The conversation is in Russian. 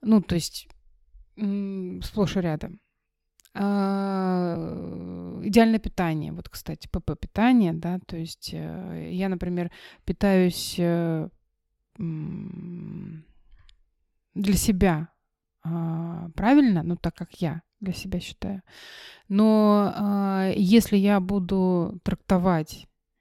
ну то есть сплошь и рядом. Идеальное питание, вот, кстати, ПП питание, да, то есть я, например, питаюсь для себя правильно, ну так как я для себя считаю. Но э, если я буду